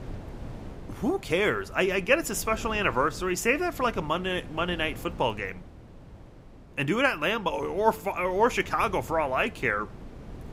who cares? I, I get it's a special anniversary. Save that for like a Monday Monday night football game and do it at Lambeau or or, or Chicago for all I care. Uh,